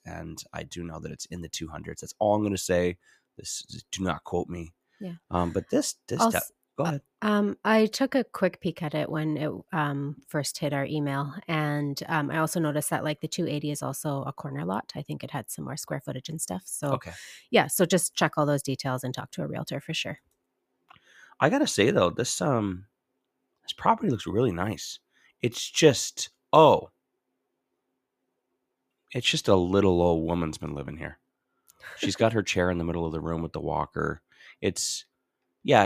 and I do know that it's in the 200s. That's all I'm going to say. This is, do not quote me. Yeah. Um but this this ta- go uh, ahead. Um I took a quick peek at it when it um first hit our email and um I also noticed that like the 280 is also a corner lot. I think it had some more square footage and stuff. So okay. Yeah, so just check all those details and talk to a realtor for sure. I gotta say though, this um, this property looks really nice. It's just oh, it's just a little old woman's been living here. She's got her chair in the middle of the room with the walker. It's yeah,